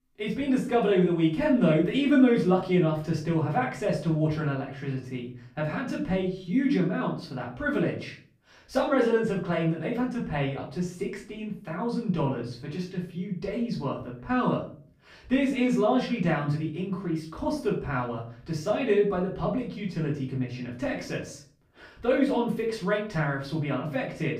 It's been discovered over the weekend, though, that even those lucky enough to still have access to water and electricity have had to pay huge amounts for that privilege. Some residents have claimed that they've had to pay up to $16,000 for just a few days' worth of power. This is largely down to the increased cost of power decided by the Public Utility Commission of Texas. Those on fixed rate tariffs will be unaffected,